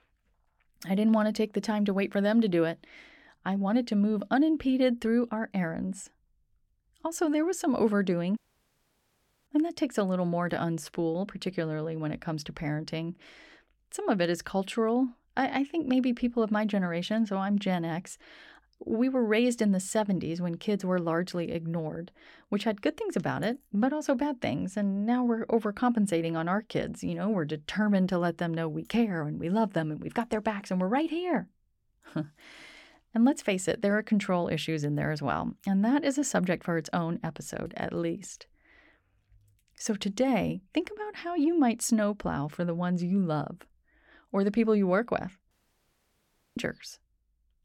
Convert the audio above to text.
I didn't want to take the time to wait for them to do it. I wanted to move unimpeded through our errands. Also, there was some overdoing and that takes a little more to unspool, particularly when it comes to parenting. Some of it is cultural. I, I think maybe people of my generation, so I'm Gen X. We were raised in the 70s when kids were largely ignored, which had good things about it, but also bad things. And now we're overcompensating on our kids. You know, we're determined to let them know we care and we love them and we've got their backs and we're right here. and let's face it, there are control issues in there as well. And that is a subject for its own episode, at least. So today, think about how you might snowplow for the ones you love, or the people you work with, strangers.